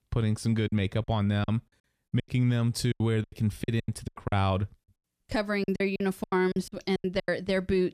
putting some good makeup on them, making them to where they can fit into the crowd, covering their uniforms and their, their